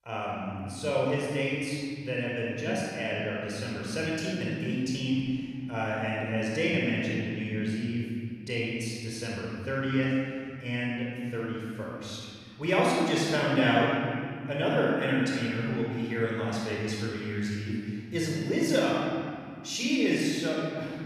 Um, so his dates that have been just added are December 17th and 18th. Uh, and as Dana mentioned, the New Year's Eve. Dates December 30th and 31st. We also just found out another entertainer who will be here in Las Vegas for New Year's Eve is Lizzo. She is so,